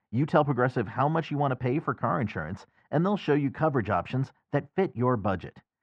You tell Progressive how much you want to pay for car insurance, and they'll show you coverage options that fit your budget.